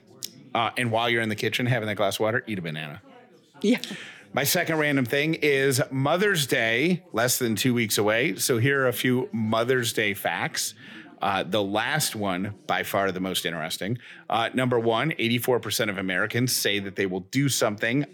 uh, and while you're in the kitchen having that glass of water eat a banana yeah. My second random thing is Mother's Day, less than two weeks away. So here are a few Mother's Day facts. Uh, the last one, by far the most interesting. Uh, number one, 84% of Americans say that they will do something